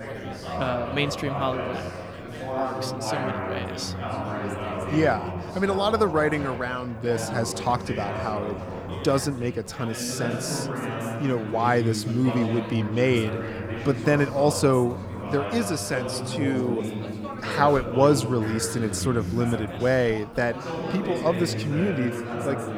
uh, mainstream hollywood arcs in so many ways yeah i mean a lot of the writing around this has talked about how it doesn't make a ton of sense you know why this movie would be made but then it also there is a sense to how it was released in its sort of limited way that people of this community like